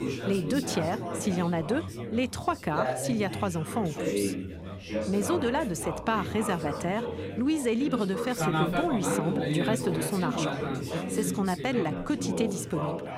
les deux tiers, s'il y en a deux, les trois quarts, s'il y a trois enfants ou plus. Mais au-delà de cette part réservataire, Louise est libre de faire ce que bon lui semble du reste de son argent. C'est ce qu'on appelle la quotité disponible.